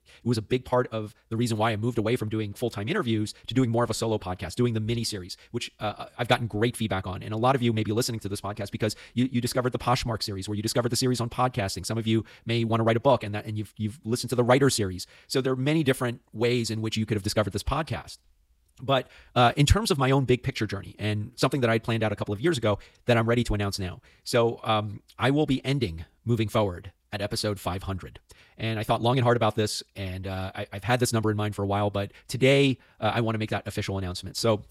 it was a big part of. The reason why I moved away from doing full-time interviews to doing more of a solo podcast, doing the mini series, which uh, I've gotten great feedback on, and a lot of you may be listening to this podcast because you you discovered the Poshmark series, where you discovered the series on podcasting. Some of you may want to write a book, and that and you've you've listened to the writer series. So there are many different ways in which you could have discovered this podcast, but. Uh, in terms of my own big picture journey and something that I had planned out a couple of years ago, that I'm ready to announce now. So, um, I will be ending moving forward at episode 500. And I thought long and hard about this, and uh, I, I've had this number in mind for a while. But today, uh, I want to make that official announcement. So, uh,